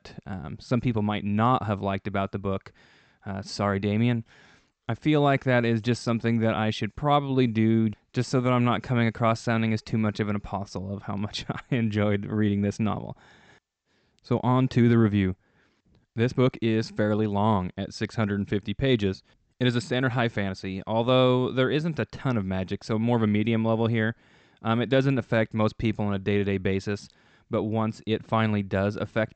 um, some people might not have liked about the book. Uh, Sorry, Damien. I feel like that is just something that I should probably do just so that I'm not coming across sounding as too much of an apostle of how much I enjoyed reading this novel. So, on to the review. This book is fairly long at 650 pages. It is a standard high fantasy, although there isn't a ton of magic, so more of a medium level here. Um, it doesn't affect most people on a day to day basis, but once it finally does affect